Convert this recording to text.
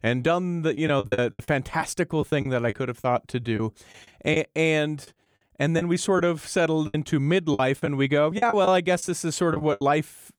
and done the you know the, the fantastical thing that i could have thought to do a- and and then we sort of settled into midlife and we go yeah well i guess this is sort of what life